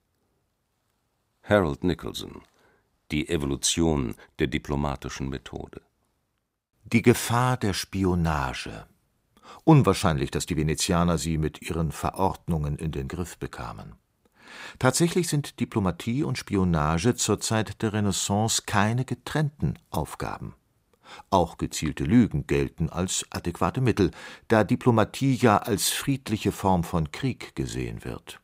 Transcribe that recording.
Harold Nicholson die Evolution der diplomatischen Methode. Die Gefahr der Spionage Unwahrscheinlich, dass die Venezianer sie mit ihren Verordnungen in den Griff bekamen. Tatsächlich sind Diplomatie und Spionage zur Zeit der Renaissance keine getrennten Aufgaben. Auch gezielte Lügen gelten als adäquate Mittel, da Diplomatie ja als friedliche Form von Krieg gesehen wird.